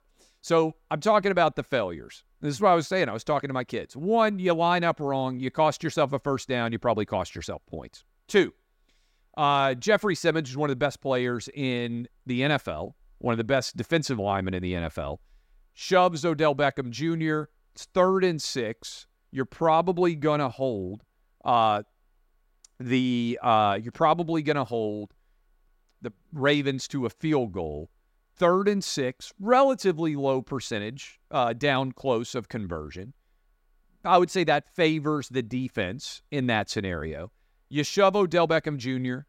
so I'm talking about the failures. This is what I was saying. I was talking to my kids. One, you line up wrong, you cost yourself a first down. You probably cost yourself points. Two, uh, Jeffrey Simmons is one of the best players in the NFL. One of the best defensive linemen in the NFL. Shoves Odell Beckham Jr. It's third and six. You're probably gonna hold uh, the. Uh, you're probably gonna hold the Ravens to a field goal. Third and six, relatively low percentage uh, down close of conversion. I would say that favors the defense in that scenario. You shove Odell Beckham Jr.